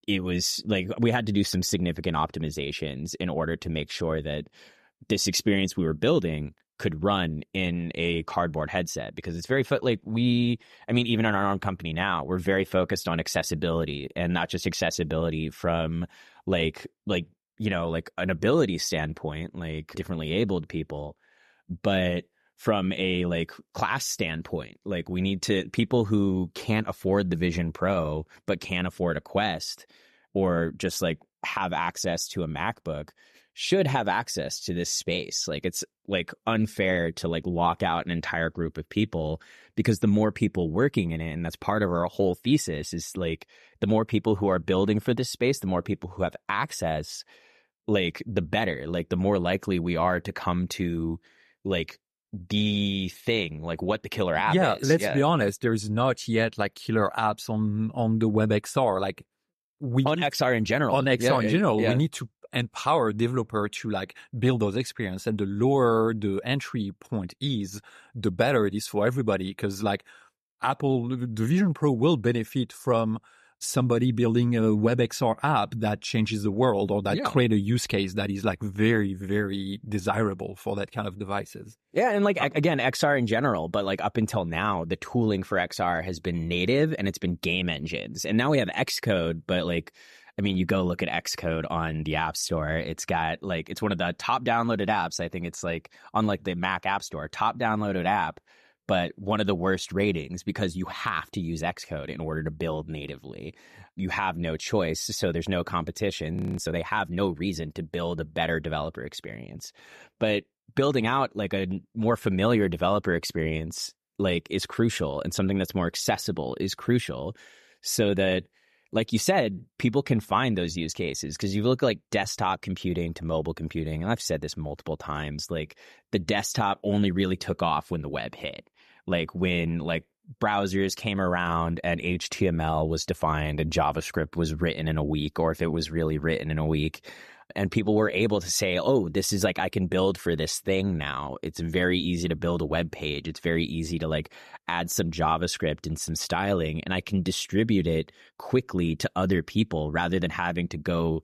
it was like we had to do some significant optimizations in order to make sure that this experience we were building could run in a cardboard headset because it's very fo- like we i mean even in our own company now we're very focused on accessibility and not just accessibility from like like you know like an ability standpoint like differently abled people but from a like class standpoint like we need to people who can't afford the vision pro but can't afford a quest or just like have access to a macbook should have access to this space like it's like unfair to like lock out an entire group of people because the more people working in it and that's part of our whole thesis is like the more people who are building for this space the more people who have access like the better like the more likely we are to come to like the thing like what the killer app yeah, is let's yeah let's be honest there's not yet like killer apps on on the webxr like we on xr in general on xr yeah, in general yeah, yeah. we need to empower developer to like build those experience and the lower the entry point is the better it is for everybody because like apple the vision pro will benefit from somebody building a webxr app that changes the world or that yeah. create a use case that is like very very desirable for that kind of devices yeah and like again xr in general but like up until now the tooling for xr has been native and it's been game engines and now we have xcode but like i mean you go look at xcode on the app store it's got like it's one of the top downloaded apps i think it's like on like the mac app store top downloaded app but one of the worst ratings, because you have to use Xcode in order to build natively. You have no choice, so there's no competition. so they have no reason to build a better developer experience. But building out like a more familiar developer experience like is crucial and something that's more accessible is crucial. so that like you said, people can find those use cases because you look like desktop computing to mobile computing, and I've said this multiple times. like the desktop only really took off when the web hit like when like browsers came around and HTML was defined and javascript was written in a week or if it was really written in a week and people were able to say, oh, this is like, I can build for this thing now. It's very easy to build a web page. It's very easy to like add some JavaScript and some styling, and I can distribute it quickly to other people rather than having to go